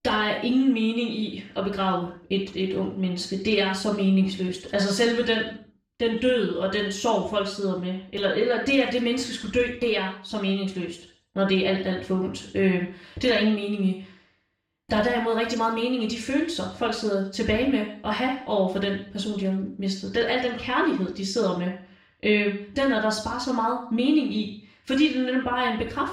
Der er ingen mening i at begrave et, et ungt menneske. Det er så meningsløst. Altså selve den, den død og den sorg, folk sidder med, eller eller det, at det menneske skulle dø, det er så meningsløst, når det er alt, alt for ungt. Øh, det er der ingen mening i. Der er derimod rigtig meget mening i de følelser, folk sidder tilbage med og have over for den person, de har mistet. Den, al den kærlighed, de sidder med, øh, den er der bare så meget mening i. Fordi det er bare en